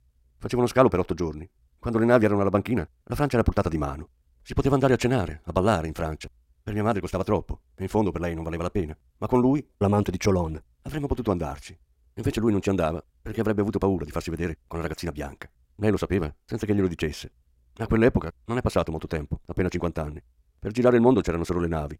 Faceva uno scalo per otto giorni. Quando le navi erano alla banchina, la Francia era portata di mano. Si poteva andare a cenare, a ballare in Francia. Per mia madre costava troppo e in fondo per lei non valeva la pena, ma con lui. L'amante di Cholon, avremmo potuto andarci. Invece lui non ci andava perché avrebbe avuto paura di farsi vedere con la ragazzina bianca. Lei lo sapeva senza che glielo dicesse. A quell'epoca non è passato molto tempo appena 50 anni. Per girare il mondo c'erano solo le navi.